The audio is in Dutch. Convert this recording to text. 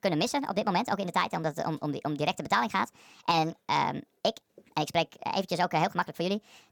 kunnen missen op dit moment, ook in de tijd, omdat het om, om, die, om directe betaling gaat. En um, ik. En ik spreek eventjes ook heel gemakkelijk voor jullie: